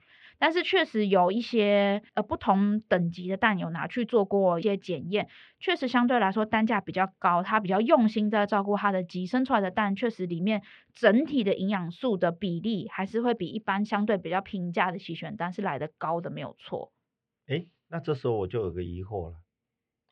。但是确实有一些呃不同等级的蛋有拿去做过一些检验，确实相对来说单价比较高，它比较用心在照顾它的鸡生出来的蛋，确实里面整体的营养素的比例还是会比一般相对比较平价的鸡选但是来的高的，没有错。诶，那这时候我就有个疑惑了。